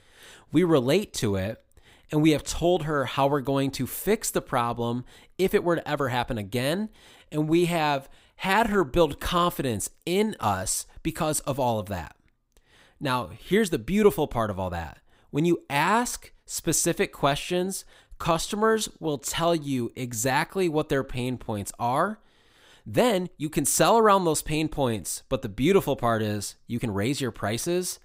We relate to it. And we have told her how we're going to fix the problem if it were to ever happen again. And we have had her build confidence in us because of all of that. Now, here's the beautiful part of all that. When you ask specific questions, customers will tell you exactly what their pain points are. Then you can sell around those pain points. But the beautiful part is you can raise your prices